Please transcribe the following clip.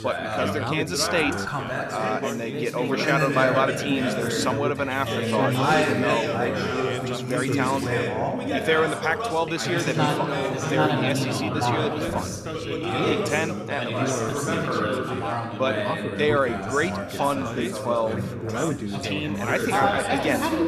But because they're Kansas State, uh, and they get overshadowed by a lot of teams, they're somewhat of an afterthought, even though they're just very talented. If they're in the pac 12 this year, that'd be fun. If they're in the SEC this year, that'd be fun. Big 10 and eh, nobody's really fun there this year. But they are a great fun big 12 team and i think i, I again